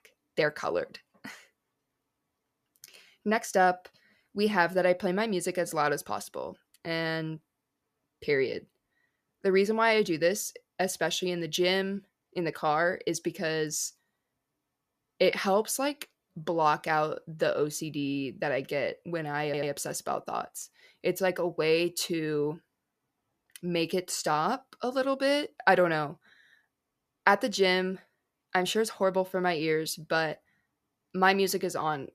they're colored. Next up, we have that I play my music as loud as possible. And, period. The reason why I do this, especially in the gym, in the car is because it helps like block out the OCD that I get when I obsess about thoughts. It's like a way to make it stop a little bit. I don't know. At the gym, I'm sure it's horrible for my ears, but my music is on